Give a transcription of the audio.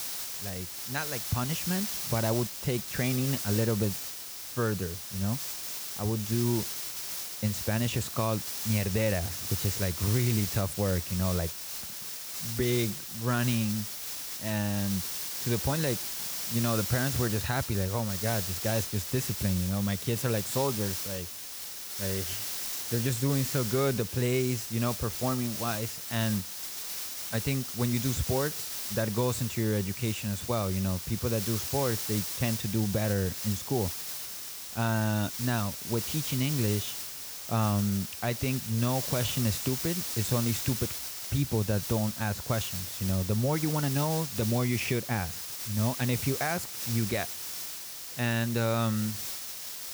like not like punishment but i would take training a little bit further you know I would do in Spanish, it's called mierderas, which is like really tough work, you know, like big running. And to the point, like, you know, the parents were just happy, like, oh my God, this guy's just disciplined, you know, my kids are like soldiers, like, like they're just doing so good, the plays, you know, performing wise. And I think when you do sports, that goes into your education as well. You know, people that do sports, they tend to do better in school. Uh, now with teaching English, um, I think no question is stupid It's only stupid people that don't ask questions. you know the more you want to know the more you should ask you know and if you ask you get and um,